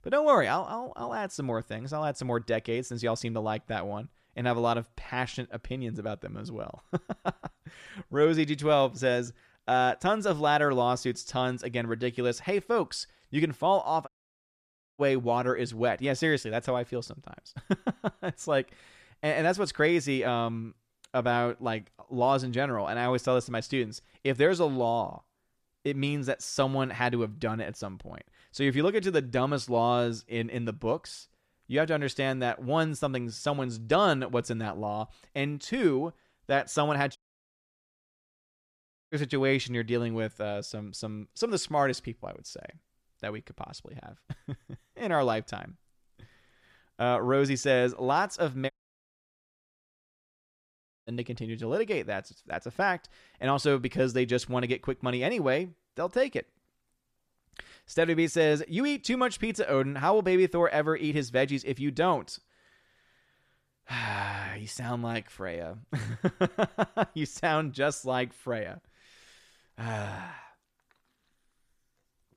But don't worry, I'll I'll I'll add some more things. I'll add some more decades since y'all seem to like that one and have a lot of passionate opinions about them as well. Rosie G twelve says, uh, tons of ladder lawsuits, tons, again, ridiculous. Hey folks, you can fall off way, water is wet. Yeah, seriously, that's how I feel sometimes. it's like and, and that's what's crazy um, about like laws in general, and I always tell this to my students if there's a law. It means that someone had to have done it at some point. So if you look into the dumbest laws in, in the books, you have to understand that one, something someone's done what's in that law, and two, that someone had to either situation, you're dealing with uh, some, some, some of the smartest people I would say, that we could possibly have in our lifetime. Uh, Rosie says lots of meritless than to continue to litigate. That's that's a fact, and also because they just want to get quick money anyway, they'll take it. Steady B says you eat too much pizza, Odin. How will baby Thor ever eat his veggies if you don't? you sound like Freya. you sound just like Freya.